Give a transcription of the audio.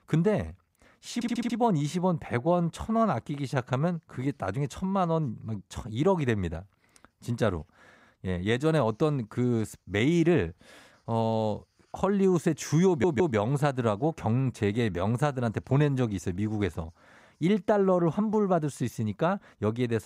근데, 10원, 20원, 100원, 1000원 아끼기 시작하면, 그게 나중에 1000만원, 1억이 됩니다. 진짜로. 예, 전에 어떤 그 메일을, 어, 헐리우스의 주요 명사들하고 경제계 명사들한테 보낸 적이 있어요, 미국에서. 1달러를 환불받을 수 있으니까 여기에